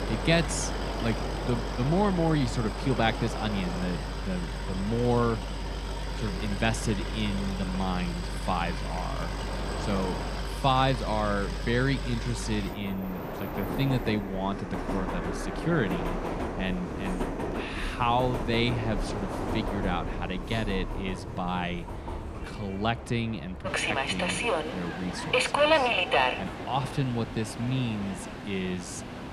it gets like the the more and more you sort of peel back this onion the the the more sort of invested in the mind fives are so fives are very interested in like the thing that they want at the core of them is security and and how they have sort of figured out how to get it is by. Collecting and protecting their resources. And often what this means is